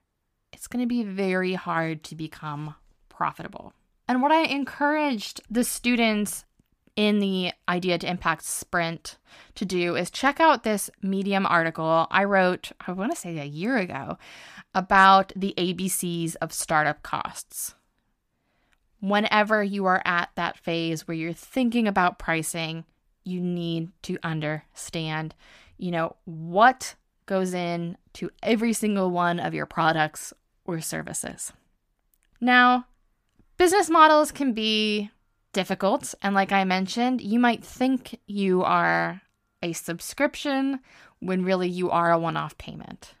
it's going to be very hard to become profitable. And what I encouraged the students in the idea to impact sprint to do is check out this medium article I wrote I want to say a year ago about the ABCs of startup costs. Whenever you are at that phase where you're thinking about pricing, you need to understand, you know, what goes in to every single one of your products or services. Now, business models can be difficult, and like I mentioned, you might think you are a subscription when really you are a one-off payment.